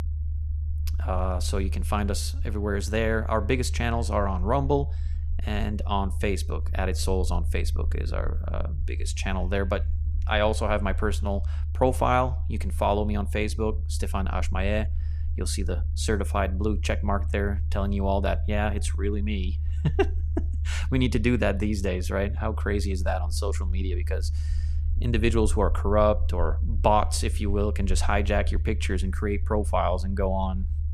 uh, so you can find us everywhere is there our biggest channels are on rumble and on facebook added souls on facebook is our uh, biggest channel there but i also have my personal profile you can follow me on facebook stefan ashmae you'll see the certified blue check mark there telling you all that yeah it's really me We need to do that these days, right? How crazy is that on social media? Because individuals who are corrupt or bots, if you will, can just hijack your pictures and create profiles and go on